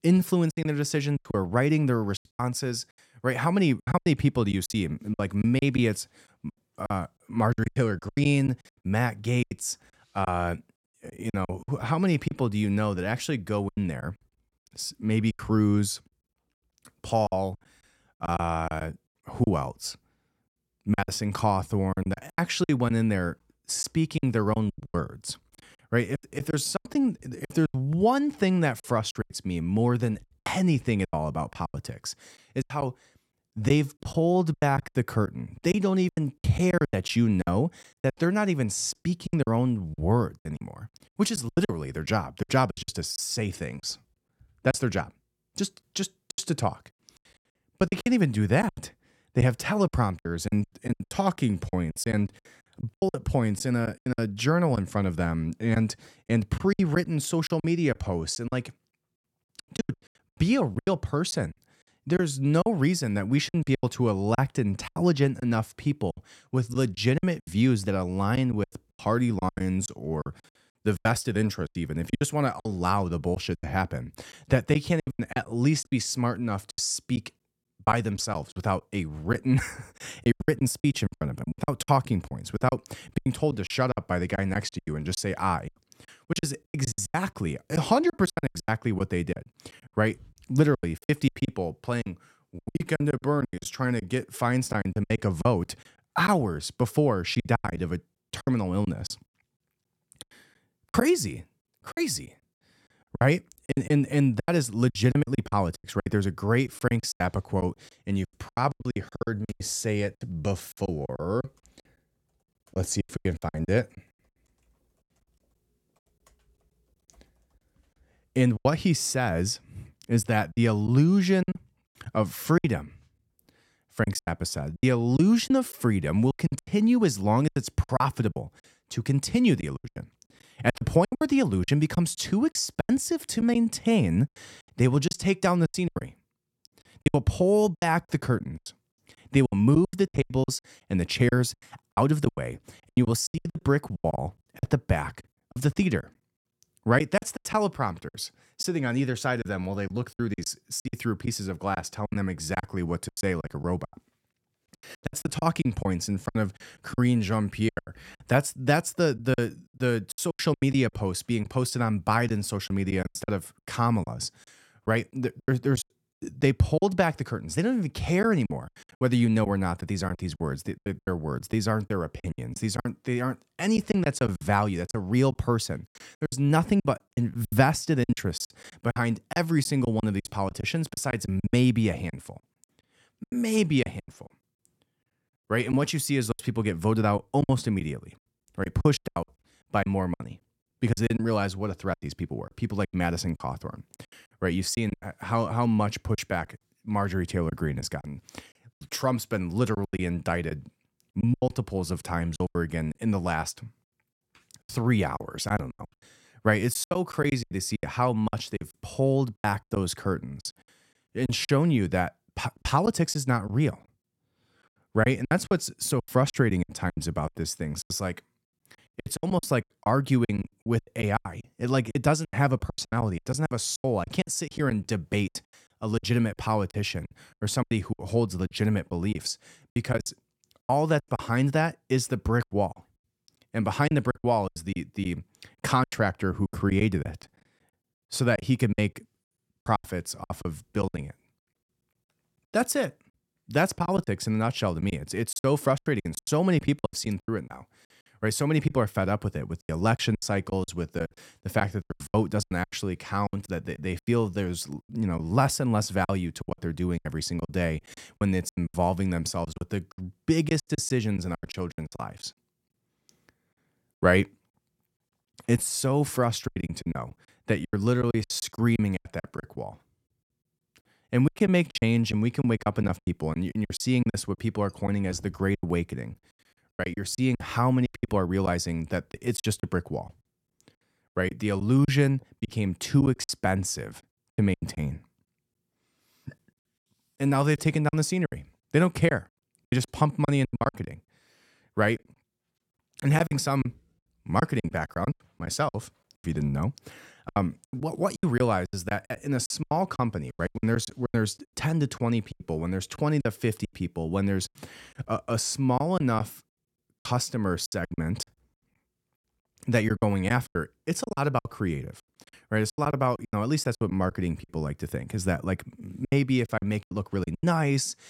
influencing their decisions, who are writing their responses. Right? how many how many people do you see? Like maybe it's uh, Marjorie Taylor Greene, Matt Gates. Uh, you know, how many people do you know that actually go in there? Maybe Cruz, Paul, uh, who else? Madison Cawthorn that actually went in there speaking their own words. Right. If, if there's something, if there's one thing that frustrates me more than anything at all about politics is how they've pulled back the curtain they don't even care that you know that they're not even speaking their own words anymore which is literally their job their job is just to say things that's their job just just just to talk but they can't even do that they have teleprompters and, and talking points and bullet points in a, in a journal in front of them and and pre-written social media posts and like dude be a real person there's no reason that we shouldn't be able to elect intelligent enough people with legitimate views that align with party lines or the vested interests, even if you just want to allow the bullshit to happen, that they can't even at least be smart enough to speak by themselves without a written, a written speech in front of them, without talking points, without being told to shut up by the guy next to you and just say I, which is exactly hundred percent exactly what they did, right? literally 50 people playing weekend at bernie's trying to get feinstein to make a vote hours before she died of a terminal illness crazy crazy right and, and and that is legitimately politics right there's a great frank zappa quote and you've probably heard me say it before let's see if we can find it and what he says is that the illusion of freedom, Frank Zappa said, the illusion of freedom will continue as long as it's profitable to continue the illusion. At the point where the illusion becomes too expensive to maintain, they will just take down the scenery. They will pull back the curtains. They will move the tables and the chairs out of the way, and you will see the brick wall at the back of the theater. Right, that's the teleprompters sitting on either side of them while they look through these see-through pieces of glass, telling them exactly what to say, like a robot. That's the talking points in front of Karine Jean-Pierre. That's that's the the the social media posts being posted on Biden's social media instead of Kamala's, right? There, there's they pulled back the curtains they don't even care anymore whether you know or not that these aren't these words their words these aren't their opinions these aren't they aren't anything that's of value that's a real person there's nothing but invested interests behind every single one of these politicians besides maybe a handful maybe a handful right and what you see is those people get voted out almost immediately right pushed out by more money because they didn't realize what a threat these people were people like madison cawthorn Right. You've seen how how much pushback Marjorie Taylor Greene has gotten. Trump's been literally indicted multiples of times over again in the last three hours. I don't know. Right. It's so crazy to see how much they've pulled back those curtains and shown you that po- politics is not real. Right. And that's what's so frustrating at times about this thing. So it's like. It's almost like arguing with AI. It, like it doesn't have a personality, it doesn't have a soul. I can't sit here and debate a legitimate politician or somebody who holds legitimate beliefs because all that's behind that is the brick wall. And behind the brick wall is the the contractor who created it so that he could make profits off of building it. That's it. That's politics in a nutshell to me. It's, it's so frustrating and so many people have seen through it now. Right? so many people are fed up with it with the election cycles with the the fact that their vote doesn't actually count that they, they feel there's you know less and less value to what they're doing every single day when it's involving themselves with the biggest decisions in our children's lives right it's so frustrating to know that you're literally screaming at that brick wall and we can make change and we can wake up enough people and you're seeing this what people are coining as the great awakening Right, you're seeing how many people are realizing that it's just a brick wall. Right, the illusion became too expensive to maintain, and now they've taken down the scenery. They don't care. They just pump money into marketing, right? And having some marketing background myself, if you didn't know, um, what what you realize is that in a small company, right, when there's when there's ten to twenty people, when there's twenty to fifty people, when there's a, a small enough customer segment that you're going after it's a lot about creative right it's a lot about you know at least that's what marketing people like to think is that like maybe if i make it look really nice